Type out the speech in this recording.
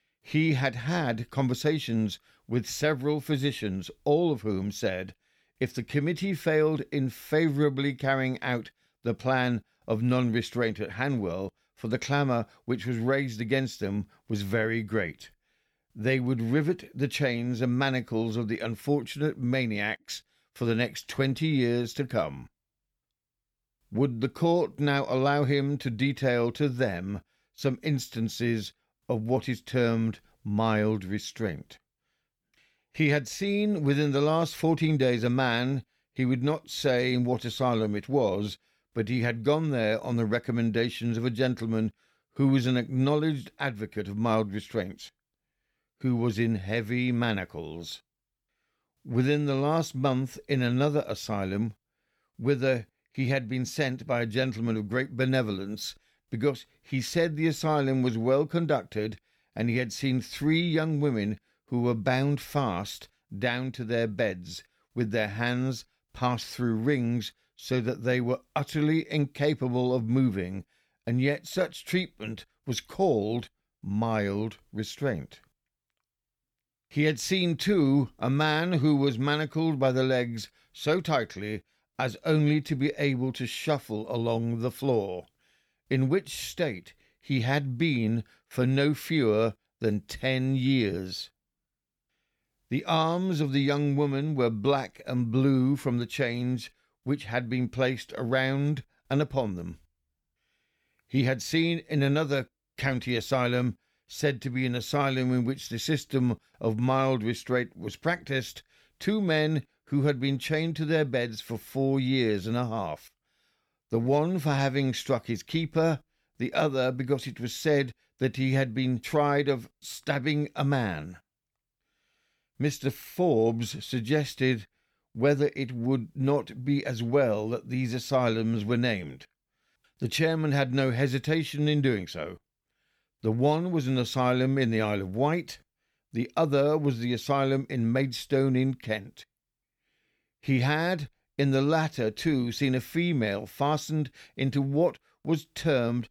He had had conversations with several physicians, all of whom said, if the committee failed in favorably carrying out the plan of non restraint at Hanwell, for the clamor which was raised against them was very great. They would rivet the chains and manacles of the unfortunate maniacs for the next twenty years to come. Would the court now allow him to detail to them some instances of what is termed mild restraint? He had seen within the last fourteen days a man, he would not say in what asylum it was, but he had gone there on the recommendations of a gentleman who was an acknowledged advocate of mild restraints. Who was in heavy manacles. Within the last month, in another asylum, whither he had been sent by a gentleman of great benevolence, because he said the asylum was well conducted, and he had seen three young women who were bound fast down to their beds with their hands passed through rings so that they were utterly incapable of moving, and yet such treatment was called mild restraint. He had seen, too, a man who was manacled by the legs so tightly as only to be able to shuffle along the floor, in which state he had been for no fewer than ten years. The arms of the young woman were black and blue from the chains which had been placed around and upon them. He had seen in another county asylum Said to be an asylum in which the system of mild restraint was practiced, two men who had been chained to their beds for four years and a half, the one for having struck his keeper, the other because it was said that he had been tried of stabbing a man. Mr. Forbes suggested whether it would not be as well that these asylums were named. The chairman had no hesitation in doing so. The one was an asylum in the Isle of Wight, the other was the asylum in Maidstone in Kent. He had in the latter, too, seen a female fastened into what was termed